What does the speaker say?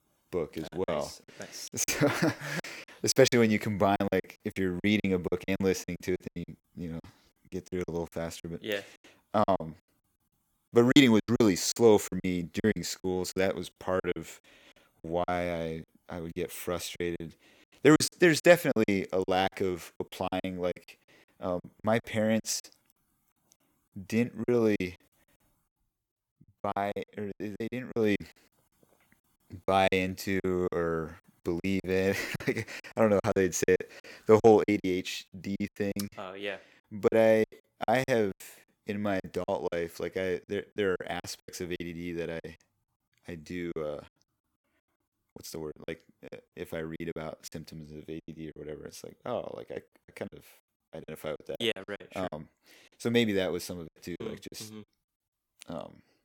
book as oh, well. Nice, so, Especially when you combine like if you're reading a book and listening to it, then you you know get through it a little faster. But yeah. Um, but reading was really slow for me during school, so that was part of why I I would get frustrated. There was there's definitely a lack of applying. Like um, my parents didn't really buy or they didn't really buy into or believe in. like I don't know how they'd say it the whole ADHD thing oh uh, yeah but I I have in my adult life like I there there are aspects of ADD that I I do uh what's the word like if I read about symptoms of ADD or whatever it's like oh like I, I kind of identify with that yeah right sure. um so maybe that was some of it too mm-hmm. like just mm-hmm. um